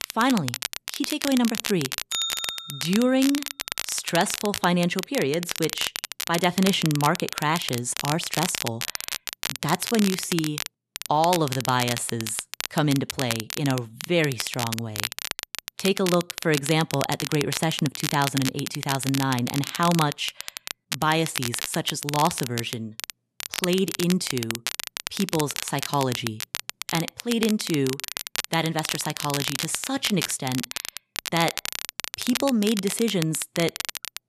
Finally, key takeaway number three. During stressful financial periods, which by definition market crashes are stressful, that's when you see all of the biases come into play in a very strong way. Take a look, for example, at the Great Recession of 2008-2009 and how much biases such as loss aversion played into people's psychology. And it played into that investor psychology to such an extent that people made decisions that